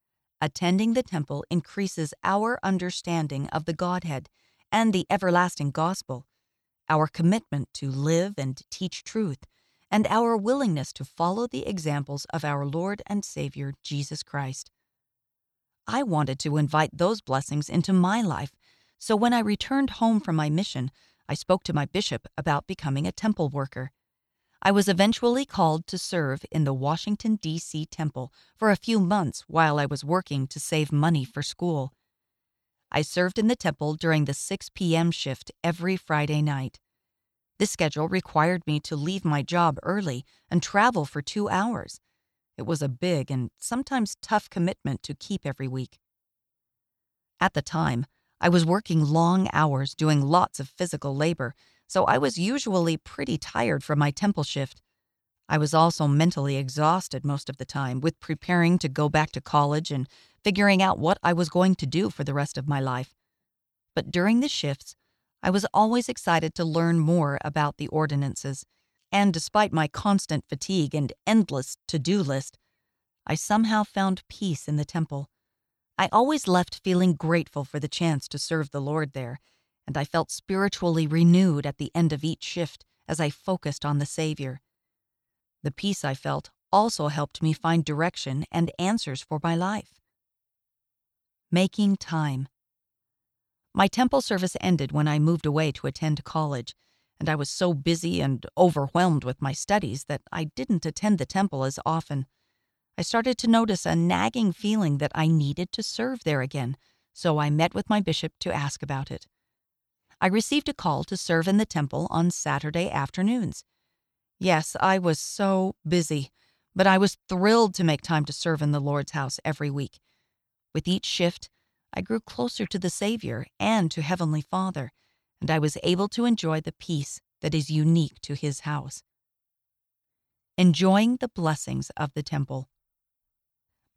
attending the temple increases our understanding of the Godhead and the everlasting gospel, our commitment to live and teach truth, and our willingness to follow the examples of our Lord and Savior, Jesus Christ. I wanted to invite those blessings into my life, so when I returned home from my mission, I spoke to my bishop about becoming a temple worker. I was eventually called to serve in the Washington, D.C. Temple for a few months while I was working to save money for school. I served in the Temple during the 6 p.m. shift every Friday night. This schedule required me to leave my job early and travel for two hours. It was a big and sometimes tough commitment to keep every week. At the time, I was working long hours doing lots of physical labor. So, I was usually pretty tired from my temple shift. I was also mentally exhausted most of the time, with preparing to go back to college and figuring out what I was going to do for the rest of my life. But during the shifts, I was always excited to learn more about the ordinances, and despite my constant fatigue and endless to do list, I somehow found peace in the temple. I always left feeling grateful for the chance to serve the Lord there. And I felt spiritually renewed at the end of each shift as I focused on the Savior. The peace I felt also helped me find direction and answers for my life. Making Time My temple service ended when I moved away to attend college, and I was so busy and overwhelmed with my studies that I didn't attend the temple as often. I started to notice a nagging feeling that I needed to serve there again, so I met with my bishop to ask about it. I received a call to serve in the temple on Saturday afternoons. Yes, I was so busy, but I was thrilled to make time to serve in the Lord's house every week. With each shift, I grew closer to the Savior and to Heavenly Father, and I was able to enjoy the peace that is unique to His house. Enjoying the Blessings of the Temple